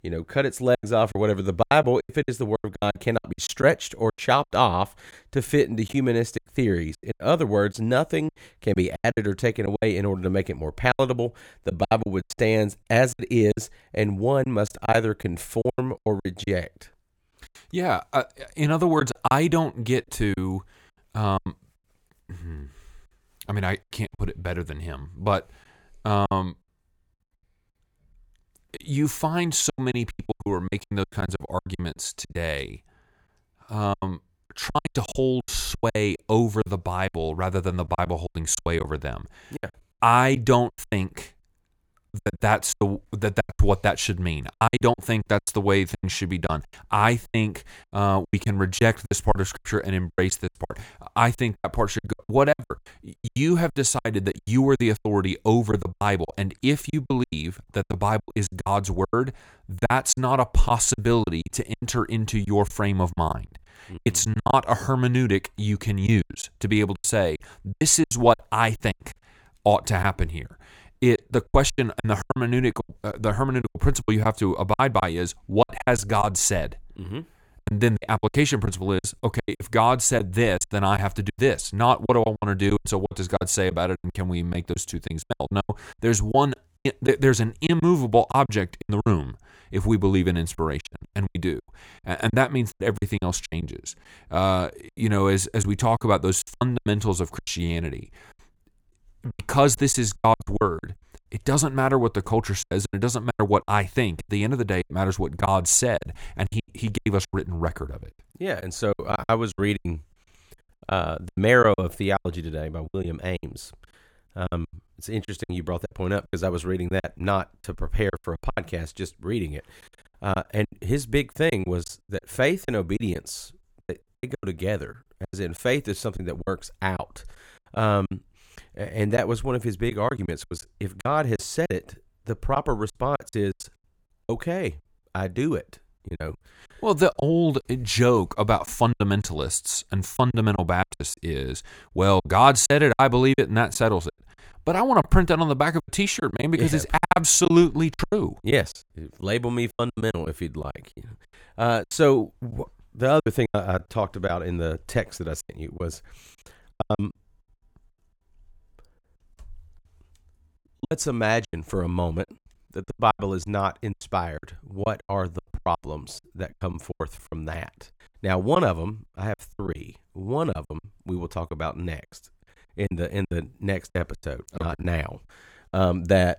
you know cut its legs off or whatever the bible if it is the word of god cannot be stretched or chopped off to fit into humanistic theories in other words nothing can be added or taken away in order to make it more palatable the bible would stand as it is and one must either conform or reject. yeah uh, in other words i don't get to um i mean i, I can't put it better than him but um you find so many people who are making those kinds of arguments today um, trying to hold sway over the bible rather than the bible holding sway over them yeah i don't think that that's the that that's what that should mean i don't think that's the way things should be done i think uh, we can reject this part of scripture and embrace this part I think that part should go whatever you have decided that you are the authority over the Bible, and if you believe that the Bible is God's word, that's not a possibility to enter into your frame of mind. Mm-hmm. It's not a hermeneutic you can use to be able to say this is what I think ought to happen here it the question and the hermeneutical uh, the hermeneutical principle you have to abide by is what has God said mm-hmm. And then the application principle is okay, if God said this, then I have to do this. Not what do I want to do? And so what does God say about it? And can we make those two things meld? No, there's one, there's an immovable object in the room if we believe in inspiration, and we do. And that means that everything else changes. Uh, you know, as, as we talk about those fundamentals of Christianity, because this is God's word it doesn't matter what the culture says and it doesn't matter what i think at the end of the day it matters what god said and he he gave us a written record of it yeah and so i was reading uh the marrow of theology today by william ames um it's interesting you brought that point up because i was reading that not to prepare for a podcast just reading it uh and his big thing was that faith and obedience that they, they go together as in faith is something that works out um and that was one of his big arguments: was if God has said it, the proper response is, "Okay, I do it." You know. Well, the old joke about fundamentalists and fundamental Baptists is, "Well, God said it, I believe it, and that settles it." But I want to print that on the back of a T-shirt, man, because yeah, it's yeah. absolutely true. Yes, label me fundamental if you'd like. You know? uh, so w- the other thing I-, I talked about in the text that I sent you was, um. Let's imagine for a moment that the Bible is not inspired. What are the problems that come forth from that now, one of them I have three one of them we will talk about next in the in the next episode okay. not now um, that